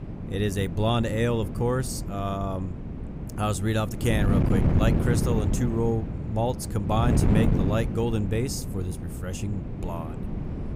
It is a blonde ale, of course. Um, I'll just read off the can real quick. Light crystal and two roll malts combined to make the light golden base for this refreshing blonde